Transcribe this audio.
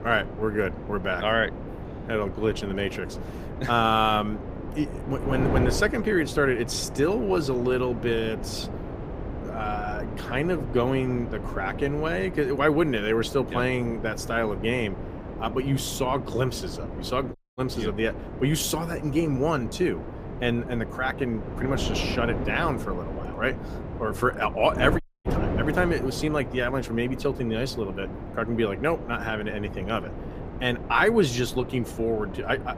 All right, we're good. We're back. All right. That'll glitch in the matrix. um it, when when the second period started, it still was a little bit uh kind of going the kraken way because why wouldn't it they were still playing yep. that style of game uh, but you saw glimpses of it. you saw glimpses yep. of the but you saw that in game one too and and the kraken pretty much just shut it down for a little while right or for all, every time every time it seemed like the avalanche were maybe tilting the ice a little bit kraken would be like nope not having anything of it and i was just looking forward to i, I,